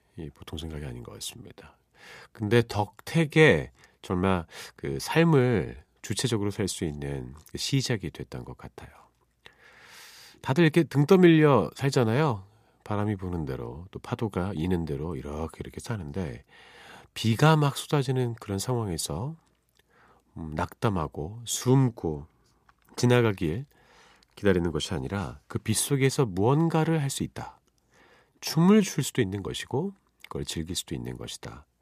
보통 생각이 아닌 것 같습니다 근데 덕택에 정말 그 삶을 주체적으로 살수 있는 그 시작이 됐던 것 같아요. 다들 이렇게 등 떠밀려 살잖아요. 바람이 부는 대로, 또 파도가 이는 대로 이렇게 이렇게 사는데, 비가 막 쏟아지는 그런 상황에서 낙담하고 숨고 지나가길 기다리는 것이 아니라 그 빗속에서 무언가를 할수 있다. 춤을 출 수도 있는 것이고, 그걸 즐길 수도 있는 것이다.